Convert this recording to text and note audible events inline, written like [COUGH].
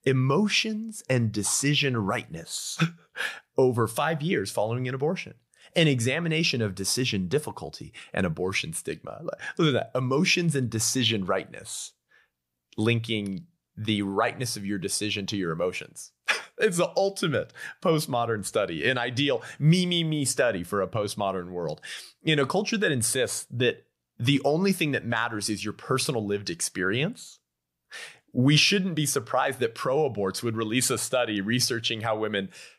Emotions and Decision Rightness [LAUGHS] over five years following an abortion, an examination of decision difficulty and abortion stigma. Look at that. Emotions and decision rightness linking the rightness of your decision to your emotions. [LAUGHS] it's the ultimate postmodern study, an ideal me, me, me study for a postmodern world in a culture that insists that the only thing that matters is your personal lived experience. We shouldn't be surprised that pro aborts would release a study researching how women